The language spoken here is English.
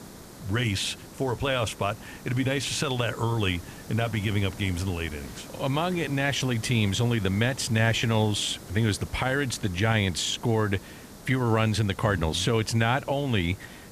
race for a playoff spot. It'd be nice to settle that early and not be giving up games in the late innings. Among National League teams, only the Mets, Nationals, I think it was the Pirates, the Giants scored fewer runs than the Cardinals. Mm-hmm. So it's not only